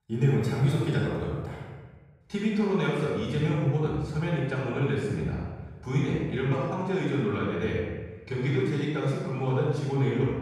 이 내용은 장규석 기자가 보도합니다. TV 토론에 앞서 이재명 후보는 서면 입장문을 냈습니다. 부인의 이른바 황제 의전 논란에 대해 경기도 재직 당시 근무하던 직원의 일로